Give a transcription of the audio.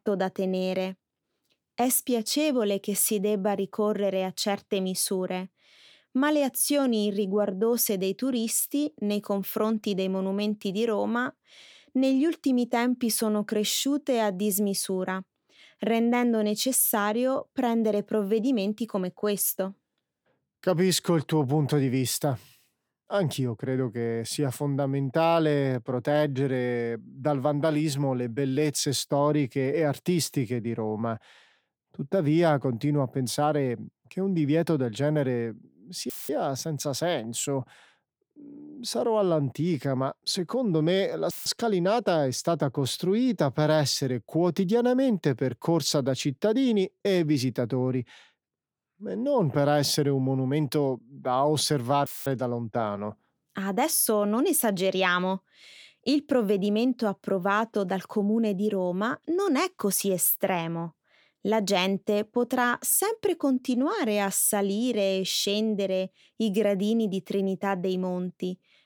da tenere. È spiacevole che si debba ricorrere a certe misure. Ma le azioni riguardose dei turisti nei confronti dei monumenti di Roma negli ultimi tempi sono cresciute a dismisura, rendendo necessario prendere provvedimenti come questo. Capisco il tuo punto di vista. Anch'io credo che sia fondamentale proteggere dal vandalismo le bellezze storiche e artistiche di Roma. Tuttavia, continuo a pensare che un divieto del genere... Sia senza senso. Sarò all'antica, ma secondo me la scalinata è stata costruita per essere quotidianamente percorsa da cittadini e visitatori. Ma non per essere un monumento da osservare da lontano. Adesso non esageriamo: il provvedimento approvato dal Comune di Roma non è così estremo. La gente potrà sempre continuare a salire e scendere i gradini di Trinità dei Monti,